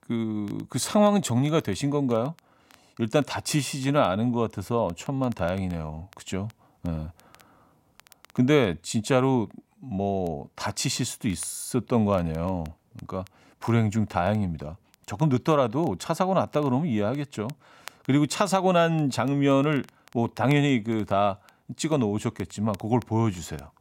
그, 그 상황은 정리가 되신 건가요? 일단 다치시지는 않은 것 같아서 천만 다행이네요. 그죠? 렇에 네. 근데 진짜로 뭐, 다치실 수도 있었던 거 아니에요. 그러니까, 불행 중 다행입니다. 조금 늦더라도 차 사고 났다 그러면 이해하겠죠. 그리고 차 사고 난 장면을 뭐 당연히 그다 찍어 놓으셨겠지만 그걸 보여주세요.